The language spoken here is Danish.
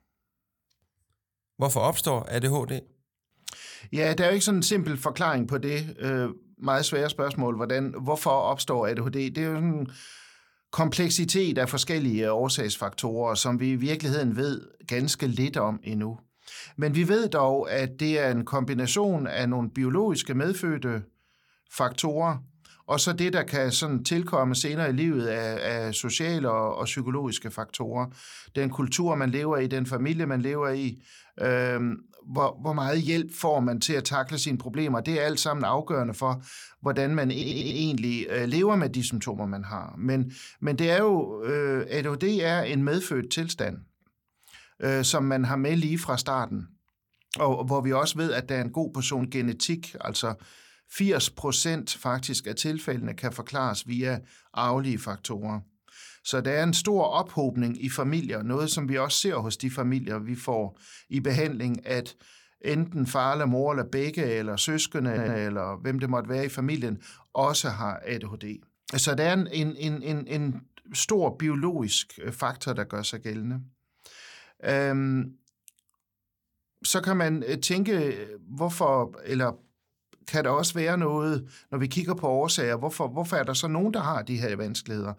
Hvorfor opstår ADHD? Ja, der er jo ikke sådan en simpel forklaring på det øh, meget svære spørgsmål, hvordan, hvorfor opstår ADHD, det er jo sådan kompleksitet af forskellige årsagsfaktorer, som vi i virkeligheden ved ganske lidt om endnu. Men vi ved dog, at det er en kombination af nogle biologiske medfødte faktorer og så det der kan sådan tilkomme senere i livet af, af sociale og, og psykologiske faktorer. Den kultur man lever i, den familie man lever i. Øhm, hvor meget hjælp får man til at takle sine problemer? Det er alt sammen afgørende for, hvordan man egentlig lever med de symptomer, man har. Men, men det er jo, at det er en medfødt tilstand, som man har med lige fra starten, og hvor vi også ved, at der er en god person genetik, altså 80 procent faktisk af tilfældene, kan forklares via arvelige faktorer. Så der er en stor ophobning i familier, noget som vi også ser hos de familier, vi får i behandling, at enten far eller mor eller begge eller søskende eller hvem det måtte være i familien, også har ADHD. Så der er en, en, en, en stor biologisk faktor, der gør sig gældende. Øhm, så kan man tænke, hvorfor, eller kan der også være noget, når vi kigger på årsager, hvorfor, hvorfor er der så nogen, der har de her vanskeligheder?